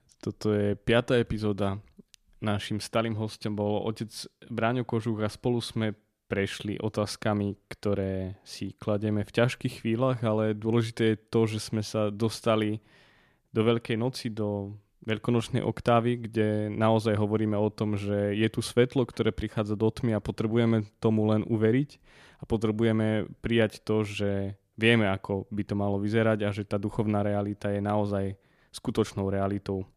Toto je piatá epizóda Našim stálym hostom bol otec Bráňo Kožuch a spolu sme prešli otázkami, ktoré si klademe v ťažkých chvíľach, ale dôležité je to, že sme sa dostali do Veľkej noci, do Veľkonočnej oktávy, kde naozaj hovoríme o tom, že je tu svetlo, ktoré prichádza do tmy a potrebujeme tomu len uveriť a potrebujeme prijať to, že vieme, ako by to malo vyzerať a že tá duchovná realita je naozaj skutočnou realitou